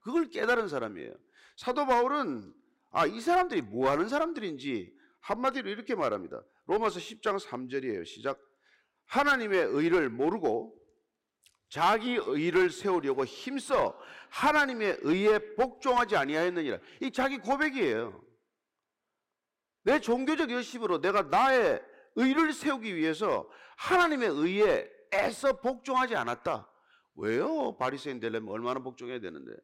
그걸 깨달은 사람이에요. 사도 바울은 아이 사람들이 뭐 하는 사람들인지 한마디로 이렇게 말합니다. 로마서 10장 3절이에요. 시작 하나님의 의를 모르고 자기 의를 세우려고 힘써 하나님의 의에 복종하지 아니하였느니라 이 자기 고백이에요. 내 종교적 여심으로 내가 나의 의를 세우기 위해서 하나님의 의에 애써 복종하지 않았다. 왜요? 바리새인 되려면 얼마나 복종해야 되는데.